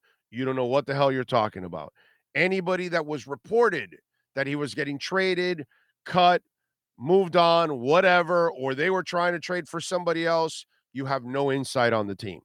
you don't know what the hell you're talking about. Anybody that was reported that he was getting traded, cut, moved on, whatever, or they were trying to trade for somebody else, you have no insight on the team.